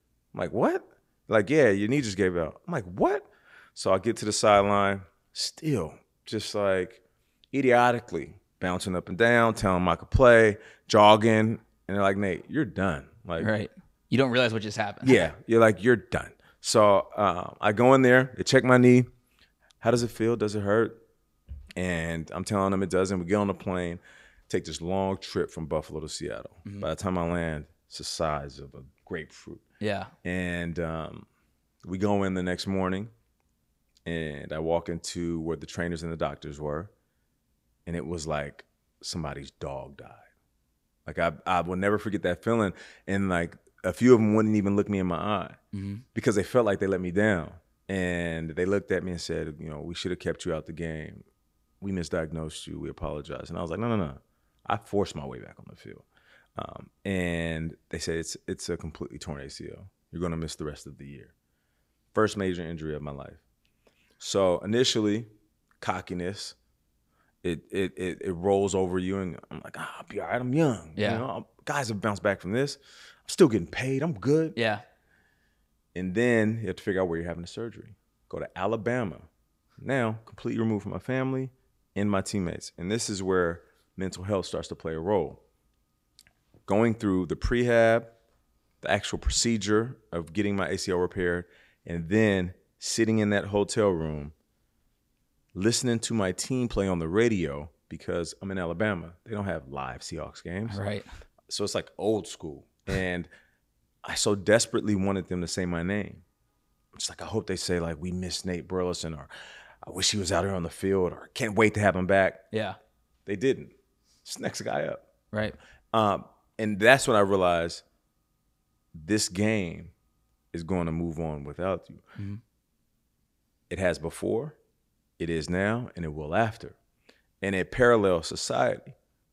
like, What? They're like, yeah, your knee just gave out. I'm like, What? So, I get to the sideline, still just like idiotically bouncing up and down, telling them I could play, jogging. And they're like, Nate, you're done. Like, Right. You don't realize what just happened. Yeah. You're like, you're done. So um uh, I go in there, they check my knee. How does it feel? Does it hurt? And I'm telling them it doesn't. We get on the plane, take this long trip from Buffalo to Seattle. Mm-hmm. By the time I land, it's the size of a grapefruit. Yeah. And um, we go in the next morning, and I walk into where the trainers and the doctors were, and it was like somebody's dog died. Like I I will never forget that feeling. And like a few of them wouldn't even look me in my eye mm-hmm. because they felt like they let me down. And they looked at me and said, You know, we should have kept you out the game. We misdiagnosed you. We apologized. And I was like, No, no, no. I forced my way back on the field. Um, and they said, It's it's a completely torn ACL. You're going to miss the rest of the year. First major injury of my life. So initially, cockiness, it it it, it rolls over you. And I'm like, oh, I'll be all right. I'm young. Yeah. You know, guys have bounced back from this. I'm still getting paid. I'm good. Yeah. And then you have to figure out where you're having the surgery. Go to Alabama. Now, completely removed from my family and my teammates. And this is where mental health starts to play a role. Going through the prehab, the actual procedure of getting my ACL repaired, and then sitting in that hotel room, listening to my team play on the radio because I'm in Alabama. They don't have live Seahawks games. All right. So it's like old school. And I so desperately wanted them to say my name. It's like I hope they say like we miss Nate Burleson, or I wish he was out here on the field, or can't wait to have him back. Yeah, they didn't. Next guy up. Right. Um, and that's when I realized this game is going to move on without you. Mm-hmm. It has before, it is now, and it will after. And a parallel society,